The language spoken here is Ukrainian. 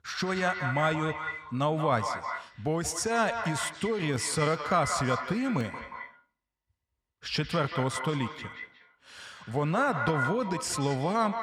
що я маю на увазі. Бо ось ця історія з 40 святими з 4 століття вона доводить слова